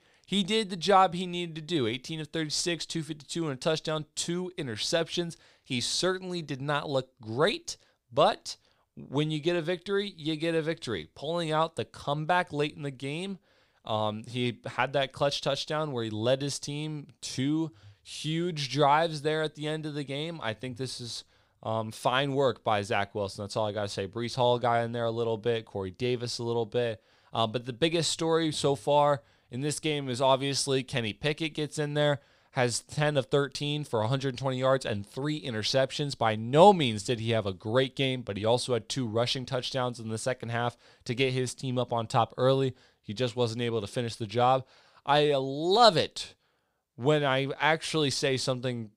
he did the job he needed to do 18 of 36, 252 and a touchdown, two interceptions. He certainly did not look great, but when you get a victory, you get a victory. Pulling out the comeback late in the game. Um, he had that clutch touchdown where he led his team two huge drives there at the end of the game. I think this is um, fine work by Zach Wilson. That's all I gotta say. Brees Hall guy in there a little bit, Corey Davis a little bit, uh, but the biggest story so far in this game is obviously Kenny Pickett gets in there, has ten of thirteen for 120 yards and three interceptions. By no means did he have a great game, but he also had two rushing touchdowns in the second half to get his team up on top early. He just wasn't able to finish the job. I love it when I actually say something